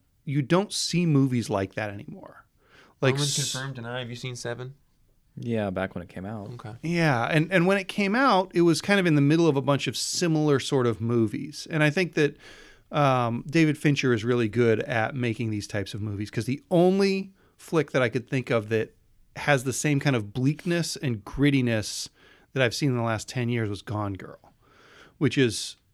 you don't see movies like that anymore like S- confirmed and I, have you seen seven yeah, back when it came out. Okay. Yeah. And, and when it came out, it was kind of in the middle of a bunch of similar sort of movies. And I think that um, David Fincher is really good at making these types of movies because the only flick that I could think of that has the same kind of bleakness and grittiness that I've seen in the last 10 years was Gone Girl, which is